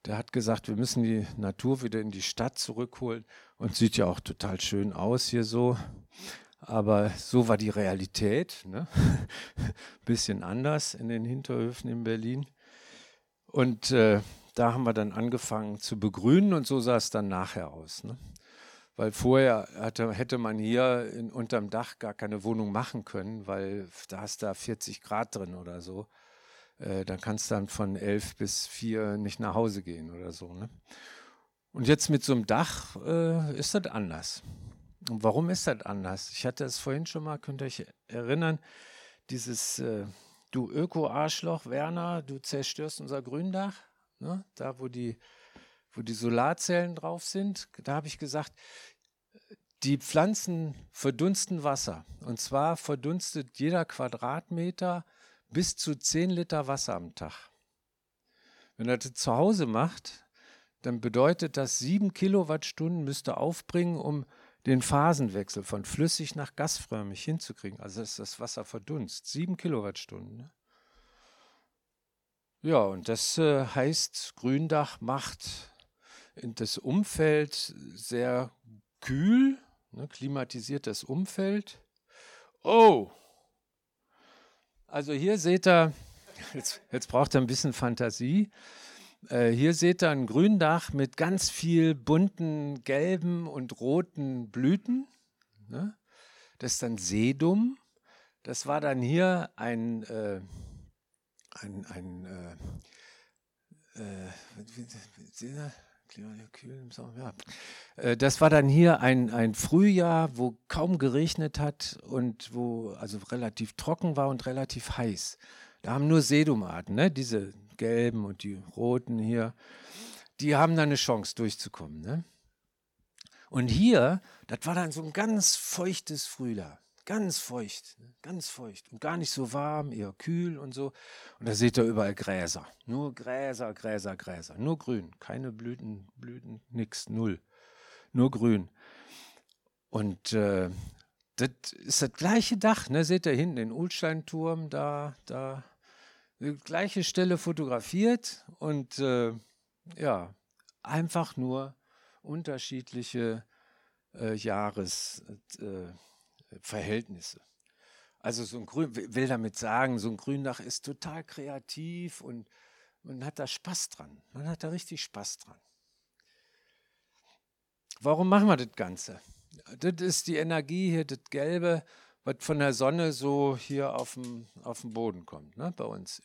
der hat gesagt, wir müssen die Natur wieder in die Stadt zurückholen. Und sieht ja auch total schön aus hier so. Aber so war die Realität, ein ne? bisschen anders in den Hinterhöfen in Berlin. Und äh, da haben wir dann angefangen zu begrünen und so sah es dann nachher aus. Ne? Weil vorher hatte, hätte man hier in, unterm Dach gar keine Wohnung machen können, weil da hast du da 40 Grad drin oder so. Äh, dann kannst du dann von 11 bis 4 nicht nach Hause gehen oder so. Ne? Und jetzt mit so einem Dach äh, ist das anders. Und warum ist das anders? Ich hatte es vorhin schon mal, könnt ihr euch erinnern, dieses, äh, du Öko-Arschloch, Werner, du zerstörst unser Gründach. Ne? Da, wo die wo die Solarzellen drauf sind, da habe ich gesagt, die Pflanzen verdunsten Wasser. Und zwar verdunstet jeder Quadratmeter bis zu 10 Liter Wasser am Tag. Wenn er das zu Hause macht, dann bedeutet das, sieben Kilowattstunden müsste aufbringen, um den Phasenwechsel von flüssig nach gasförmig hinzukriegen. Also dass das Wasser verdunstet. 7 Kilowattstunden. Ne? Ja, und das äh, heißt, Gründach macht. Das Umfeld sehr kühl, ne, klimatisiertes Umfeld. Oh! Also, hier seht ihr, jetzt, jetzt braucht ihr ein bisschen Fantasie. Äh, hier seht ihr ein Gründach mit ganz viel bunten, gelben und roten Blüten. Ne? Das ist dann Sedum. Das war dann hier ein. Äh, ein, ein äh, äh, äh, das war dann hier ein, ein Frühjahr, wo kaum geregnet hat und wo also relativ trocken war und relativ heiß. Da haben nur Sedumarten, ne? diese gelben und die roten hier, die haben dann eine Chance durchzukommen. Ne? Und hier, das war dann so ein ganz feuchtes Frühjahr. Ganz feucht, ganz feucht und gar nicht so warm, eher kühl und so. Und da seht ihr überall Gräser. Nur Gräser, Gräser, Gräser. Nur grün. Keine Blüten, Blüten, nix, null. Nur grün. Und äh, das ist das gleiche Dach, ne? seht ihr hinten, den Ulsteinturm da, da. Die gleiche Stelle fotografiert und äh, ja, einfach nur unterschiedliche äh, Jahres... Äh, Verhältnisse. Also, so ein Grün will damit sagen, so ein Gründach ist total kreativ und man hat da Spaß dran. Man hat da richtig Spaß dran. Warum machen wir das Ganze? Das ist die Energie hier, das Gelbe, was von der Sonne so hier auf, dem, auf den Boden kommt, ne? bei uns